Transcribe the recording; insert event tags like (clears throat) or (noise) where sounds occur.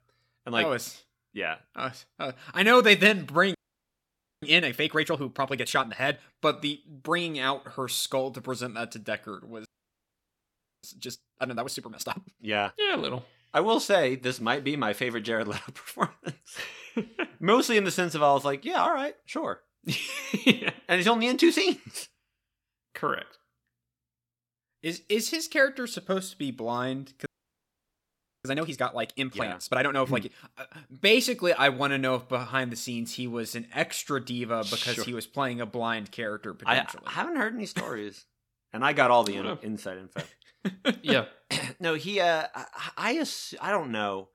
and like, oh, yeah. Uh, uh, I know they then bring in a fake Rachel who promptly gets shot in the head. But the bringing out her skull to present that to Deckard was just—I don't know—that was super messed up. Yeah. Yeah, a little. I will say this might be my favorite Jared Leto performance, (laughs) mostly in the sense of I was like, yeah, all right, sure, (laughs) yeah. and he's only in two scenes. Correct. Is, is his character supposed to be blind? Because I know he's got like implants, yeah. but I don't know if like. (clears throat) it, uh, basically, I want to know if behind the scenes he was an extra diva because sure. he was playing a blind character. Potentially, I, I haven't heard any stories, (laughs) and I got all the in, oh. inside fact. (laughs) yeah, no, he. uh I just I, assu- I don't know,